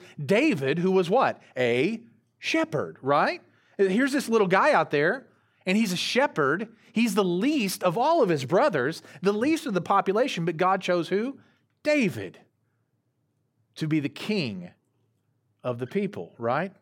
David, who was what? A shepherd, right? Here's this little guy out there, and he's a shepherd. He's the least of all of his brothers, the least of the population, but God chose who? David to be the king of the people, right?